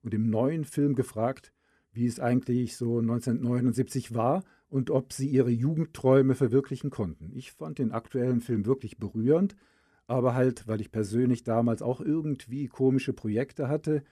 und im neuen Film gefragt, wie es eigentlich so 1979 war und ob sie ihre Jugendträume verwirklichen konnten. Ich fand den aktuellen Film wirklich berührend, aber halt, weil ich persönlich damals auch irgendwie komische Projekte hatte,